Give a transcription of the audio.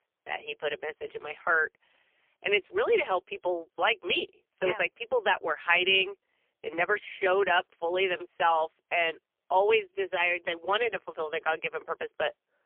that he put a message in my heart. And it's really to help people like me. So yeah. it's like people that were hiding and never showed up fully themselves and always desired they wanted to fulfill their god-given purpose but